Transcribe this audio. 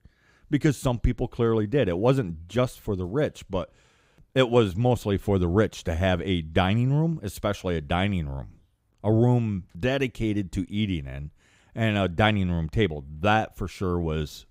Because some people clearly did. It wasn't just for the rich, but it was mostly for the rich to have a dining room, especially a dining room, a room dedicated to eating in, and a dining room table. That for sure was